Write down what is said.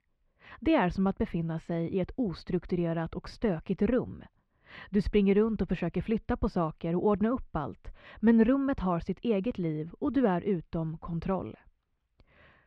Det är som att befinna sig i ett ostrukturerat och stökigt rum. Du springer runt och försöker flytta på saker och ordna upp allt men rummet har sitt eget liv och du är utom kontroll.